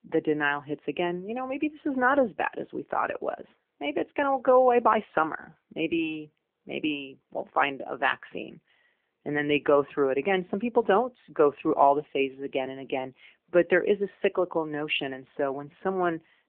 the denial hits again. You know, maybe this is not as bad as we thought it was. Maybe it's gonna go away by summer. Maybe, maybe we'll find a vaccine. And then they go through it again. Some people don't go through all the phases again and again, but there is a cyclical notion. And so when someone